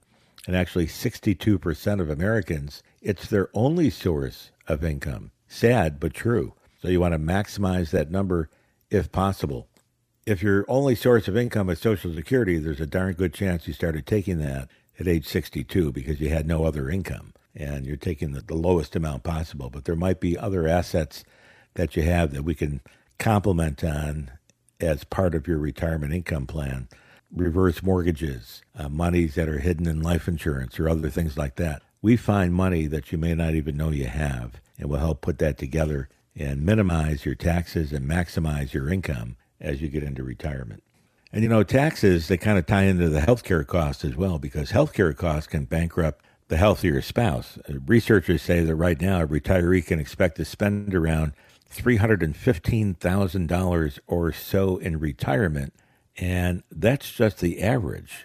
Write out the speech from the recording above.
And actually, 62% of Americans, it's their only source of income. Sad, but true. So, you want to maximize that number if possible. If your only source of income is Social Security, there's a darn good chance you started taking that at age 62 because you had no other income and you're taking the, the lowest amount possible. But there might be other assets that you have that we can complement on as part of your retirement income plan reverse mortgages, uh, monies that are hidden in life insurance, or other things like that. We find money that you may not even know you have. It will help put that together and minimize your taxes and maximize your income as you get into retirement. And you know, taxes, they kind of tie into the healthcare costs as well, because healthcare costs can bankrupt the healthier spouse. Researchers say that right now a retiree can expect to spend around $315,000 or so in retirement. And that's just the average,